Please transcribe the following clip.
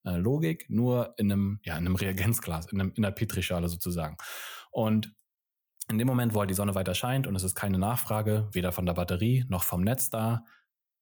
Logik, nur in einem, ja, in einem Reagenzglas, in, einem, in einer Petrischale sozusagen. Und in dem Moment, wo halt die Sonne weiter scheint und es ist keine Nachfrage, weder von der Batterie noch vom Netz da,